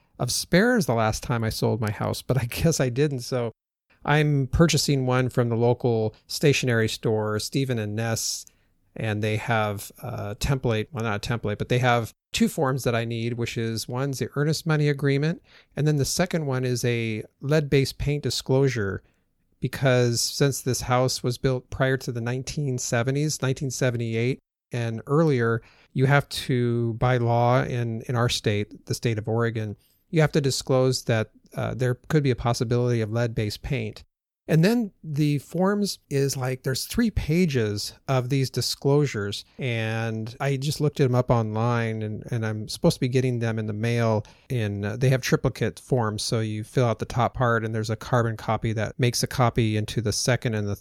of spares the last time i sold my house but i guess i didn't so i'm purchasing one from the local stationery store stephen and ness and they have a template well not a template but they have two forms that i need which is one's the earnest money agreement and then the second one is a lead-based paint disclosure because since this house was built prior to the 1970s, 1978, and earlier, you have to, by law in, in our state, the state of Oregon, you have to disclose that uh, there could be a possibility of lead based paint and then the forms is like there's three pages of these disclosures and i just looked at them up online and, and i'm supposed to be getting them in the mail and they have triplicate forms so you fill out the top part and there's a carbon copy that makes a copy into the second and the